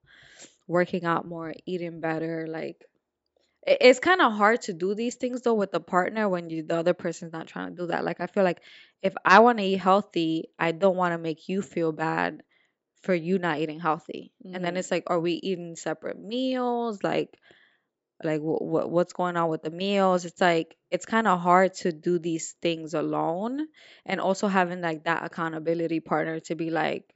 working out more eating better like it's kind of hard to do these things though with a partner when you the other person's not trying to do that like i feel like if i want to eat healthy i don't want to make you feel bad for you not eating healthy mm-hmm. and then it's like are we eating separate meals like like what w- what's going on with the meals it's like it's kind of hard to do these things alone and also having like that accountability partner to be like